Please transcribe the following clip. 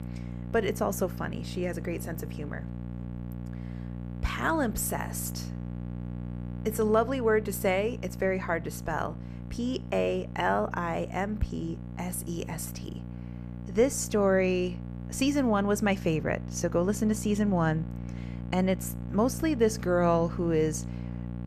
but it's also funny. She has a great sense of humor. Palimpsest. It's a lovely word to say. It's very hard to spell. P A L I M P S E S T. This story, season one, was my favorite. So go listen to season one. And it's mostly this girl who is